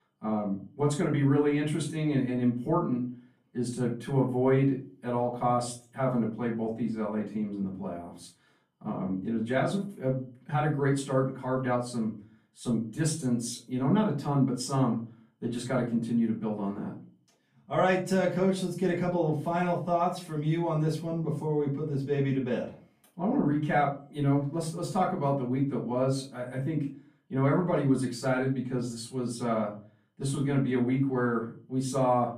what's going to be really interesting and, and important is to to avoid at all costs having to play both these LA teams in the playoffs. Um, you know, the Jazz have, have had a great start and carved out some. Some distance, you know, not a ton, but some. They just got to continue to build on that. All right, uh, coach. Let's get a couple of final thoughts from you on this one before we put this baby to bed. Well, I want to recap. You know, let's let's talk about the week that was. I, I think, you know, everybody was excited because this was uh, this was going to be a week where we saw